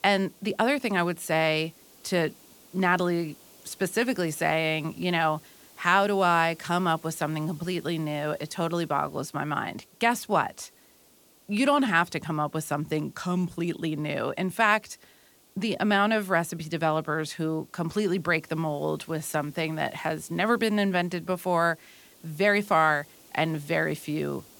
And the other thing I would say to Natalie, specifically saying, you know, how do I come up with something completely new? It totally boggles my mind. Guess what? You don't have to come up with something completely new. In fact, the amount of recipe developers who completely break the mold with something that has never been invented before very far and very few